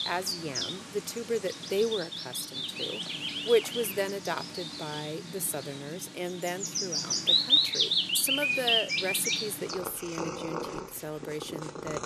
as yam, the tuber that they were accustomed to, which was then adopted by the Southerners and then throughout the country. Some of the recipes that you'll see in a Juneteenth celebration that